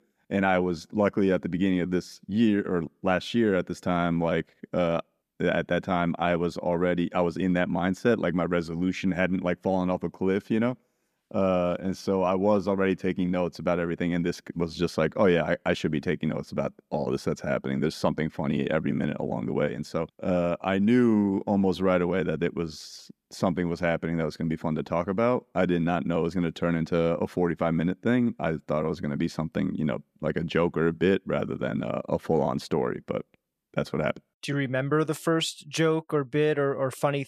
and i was luckily at the beginning of this year or last year at this time like uh at that time i was already i was in that mindset like my resolution hadn't like fallen off a cliff you know uh, and so i was already taking notes about everything and this was just like oh yeah I, I should be taking notes about all this that's happening there's something funny every minute along the way and so uh, i knew almost right away that it was something was happening that was going to be fun to talk about i did not know it was going to turn into a 45 minute thing i thought it was going to be something you know like a joke or a bit rather than a, a full-on story but that's what happened do you remember the first joke or bit or, or funny